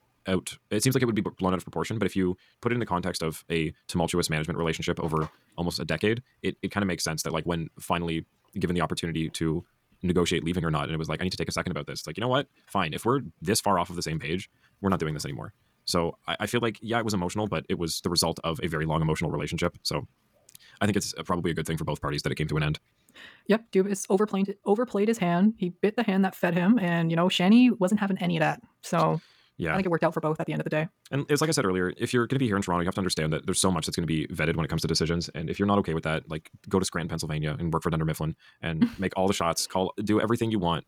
out. It seems like it would be blown out of proportion, but if you put it in the context of a tumultuous management relationship over almost a decade, it it kind of makes sense that like when finally given the opportunity to negotiate leaving or not, and it was like, I need to take a second about this. It's like, you know what? Fine. If we're this far off of the same page, we're not doing this anymore. So I, I feel like, yeah, it was emotional, but it was the result of a very long emotional relationship. So I think it's probably a good thing for both parties that it came to an end. Yep, Dubis overplayed overplayed his hand. He bit the hand that fed him, and you know Shani wasn't having any of that. So yeah, I think it worked out for both at the end of the day. And it's like I said earlier, if you're going to be here in Toronto, you have to understand that there's so much that's going to be vetted when it comes to decisions. And if you're not okay with that, like go to Scranton, Pennsylvania, and work for Dunder Mifflin. And make all the shots. Call, do everything you want